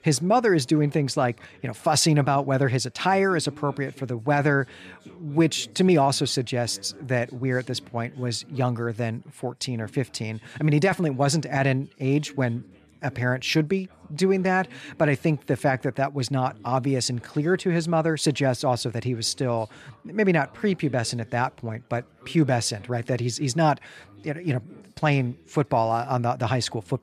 his mother is doing things like you know fussing about whether his attire is appropriate for the weather, which to me also suggests that we're at this point was younger than fourteen or fifteen. I mean, he definitely wasn't at an age when a parent should be doing that. But I think the fact that that was not obvious and clear to his mother suggests also that he was still maybe not prepubescent at that point, but pubescent, right? That he's he's not you know. Playing football on the, the high school